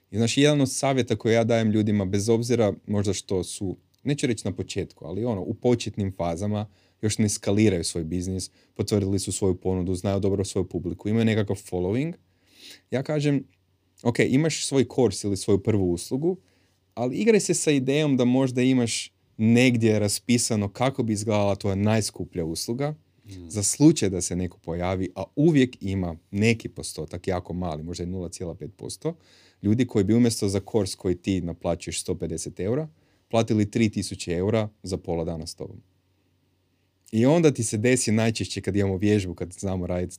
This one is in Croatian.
I znaš, jedan od savjeta koji ja dajem ljudima, bez obzira možda što su, neću reći na početku, ali ono, u početnim fazama, još ne skaliraju svoj biznis, potvrdili su svoju ponudu, znaju dobro svoju publiku, imaju nekakav following. Ja kažem, ok, imaš svoj kors ili svoju prvu uslugu, ali igraj se sa idejom da možda imaš negdje raspisano kako bi izgledala tvoja najskuplja usluga mm. za slučaj da se neko pojavi, a uvijek ima neki postotak, jako mali, možda je 0,5%, ljudi koji bi umjesto za kors koji ti naplaćuješ 150 eura, platili 3000 eura za pola dana s tobom. I onda ti se desi najčešće kad imamo vježbu, kad znamo raditi